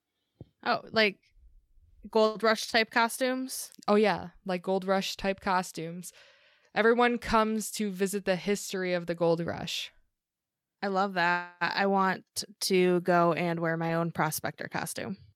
Oh, like. Gold Rush type costumes. Oh yeah, like Gold Rush type costumes. Everyone comes to visit the history of the Gold Rush. I love that. I want to go and wear my own prospector costume.